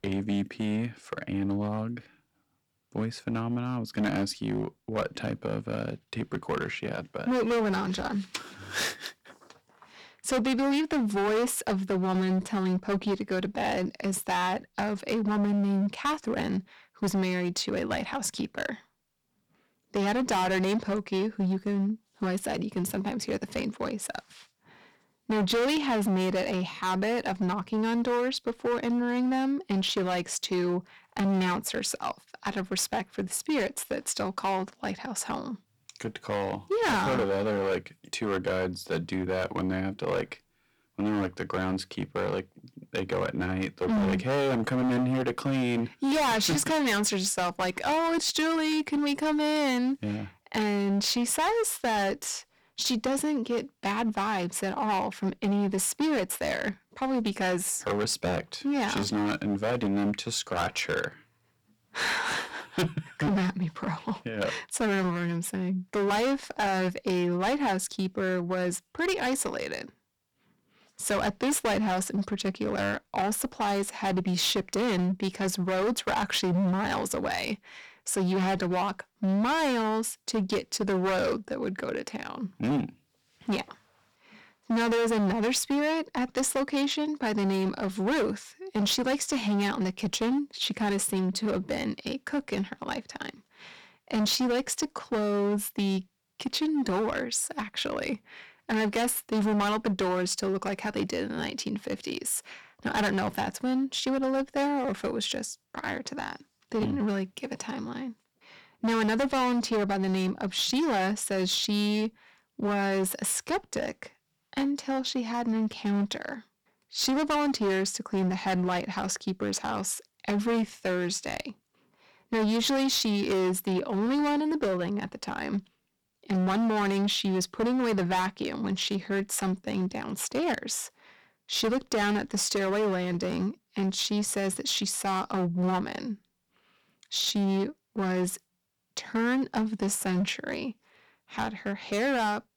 A V P for analog voice phenomena. I was going to ask you what type of uh, tape recorder she had, but Mo- moving on, John. So they believe the voice of the woman telling Pokey to go to bed is that of a woman named Catherine, who is married to a lighthouse keeper. They had a daughter named Pokey, who you can, who I said you can sometimes hear the faint voice of. Now Julie has made it a habit of knocking on doors before entering them, and she likes to announce herself out of respect for the spirits that still called lighthouse home. Good to call. Yeah, I've heard of other like tour guides that do that when they have to like, when they're like the groundskeeper, like they go at night. They'll mm-hmm. be like, "Hey, I'm coming in here to clean." Yeah, she just kind of answers herself, like, "Oh, it's Julie. Can we come in?" Yeah, and she says that she doesn't get bad vibes at all from any of the spirits there. Probably because her respect. Yeah, she's not inviting them to scratch her. Come at me, bro. Yeah. So I remember what I'm saying. The life of a lighthouse keeper was pretty isolated. So at this lighthouse in particular, all supplies had to be shipped in because roads were actually miles away. So you had to walk miles to get to the road that would go to town. Mm. Yeah. Now there is another spirit at this location by the name of Ruth, and she likes to hang out in the kitchen. She kind of seemed to have been a cook in her lifetime. And she likes to close the kitchen doors, actually. And I've guess they remodeled the doors to look like how they did in the 1950s. Now I don't know if that's when she would have lived there or if it was just prior to that. They mm. didn't really give a timeline. Now another volunteer by the name of Sheila says she was a skeptic. Until she had an encounter. Sheila volunteers to clean the head lighthouse keeper's house every Thursday. Now, usually she is the only one in the building at the time. And one morning she was putting away the vacuum when she heard something downstairs. She looked down at the stairway landing and she says that she saw a woman. She was turn of the century, had her hair up.